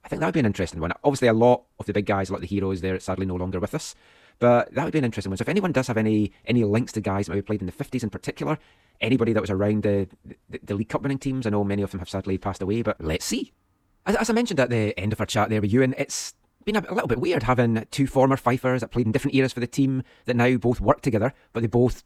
I think that would be an interesting one. Obviously, a lot of the big guys, a lot of the heroes there, sadly no longer with us, but that would be an interesting one. So, if anyone does have any, any links to guys that maybe played in the 50s in particular, anybody that was around the, the the, the league cup winning teams. I know many of them have sadly passed away, but let's see. As, as I mentioned at the end of our chat there with and it's been a, a little bit weird having two former fifers that played in different eras for the team that now both work together, but they both